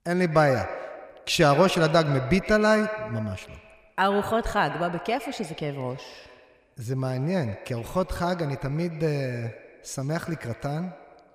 אין לי בעיה. כשהראש של הדג מביט עליי, ממש לא. ארוחות חג בא בכיף או שזה כאב ראש? זה מעניין, כי ארוחות חג, אני תמיד uh, שמח לקראתן.